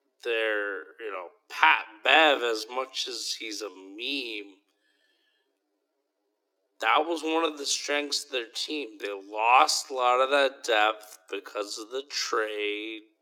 their you know Pat Bev, as much as he's a meme, that was one of the strengths of their team. They lost a lot of that depth because of the trade,